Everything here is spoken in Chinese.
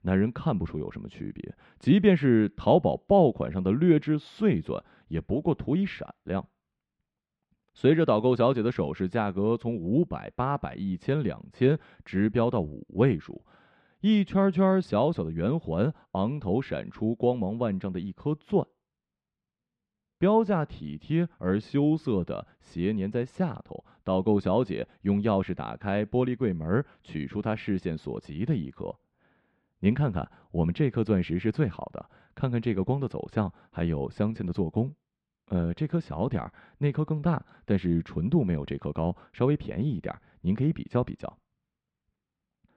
男人看不出有什么区别。即便是淘宝爆款上的劣质碎钻，也不过图以闪亮。随着导购小姐的手势，价格从五百、八百、一千、两千，直飙到五位数。一圈圈小小的圆环，昂头闪出光芒万丈的一颗钻。标价体贴而羞涩的斜粘在下头。导购小姐用钥匙打开玻璃柜门，取出她视线所及的一颗。您看看，我们这颗钻石是最好的。看看这个光的走向，还有镶嵌的做工。呃，这颗小点儿，那颗更大，但是纯度没有这颗高，稍微便宜一点。您可以比较比较